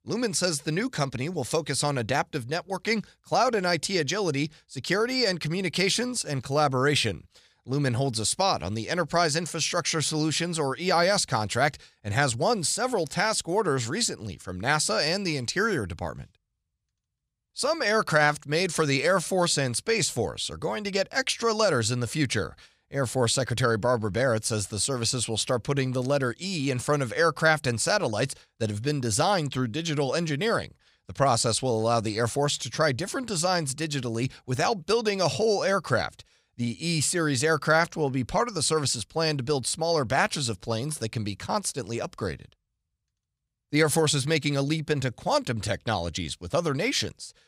Lumen says the new company will focus on adaptive networking, cloud and IT agility, security and communications, and collaboration. Lumen holds a spot on the Enterprise Infrastructure Solutions or EIS contract and has won several task orders recently from NASA and the Interior Department. Some aircraft made for the Air Force and Space Force are going to get extra letters in the future. Air Force Secretary Barbara Barrett says the services will start putting the letter E in front of aircraft and satellites that have been designed through digital engineering. The process will allow the Air Force to try different designs digitally without building a whole aircraft. The E series aircraft will be part of the services' plan to build smaller batches of planes that can be constantly upgraded. The Air Force is making a leap into quantum technologies with other nations.